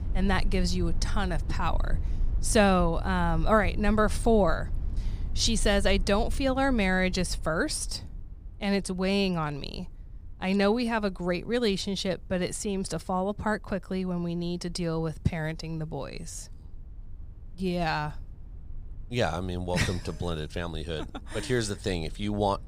and that gives you a ton of power. So, um, all right, number four. She says, I don't feel our marriage is first and it's weighing on me. I know we have a great relationship, but it seems to fall apart quickly when we need to deal with parenting the boys. Yeah. Yeah, I mean, welcome to blended familyhood. But here's the thing if you want